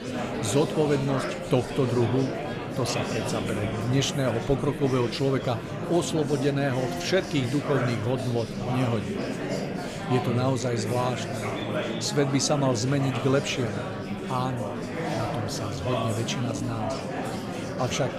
Zodpovednosť tohto druhu, to sa predsa pre dnešného pokrokového človeka oslobodeného od všetkých duchovných hodnôt nehodí. Je to naozaj zvláštne. Svet by sa mal zmeniť k lepšiemu. Áno, na tom sa zhodne väčšina z nás. Avšak,